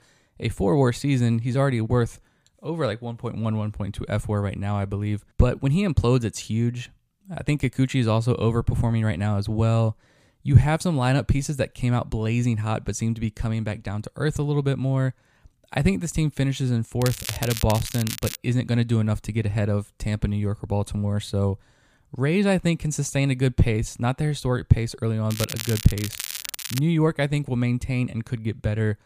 a four war season. He's already worth over like 1.1, 1.2 F war right now, I believe. But when he implodes, it's huge. I think Kikuchi is also overperforming right now as well. You have some lineup pieces that came out blazing hot, but seem to be coming back down to earth a little bit more. I think this team finishes in fourth ahead of Boston, but isn't going to do enough to get ahead of Tampa, New York, or Baltimore. So. Rays, I think, can sustain a good pace, not their historic pace early on, but a good pace. New York, I think, will maintain and could get better.